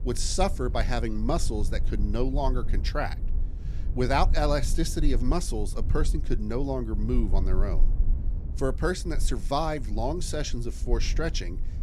would suffer by having muscles that could no longer contract Without elasticity of muscles, a person could no longer move on their own. For a person that survived long sessions of forced stretching,